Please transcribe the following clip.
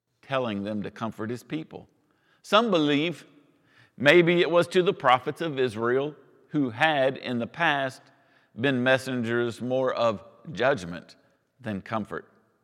telling them to comfort His people. Some believe maybe it was to the prophets of Israel who had in the past been messengers more of judgment than comfort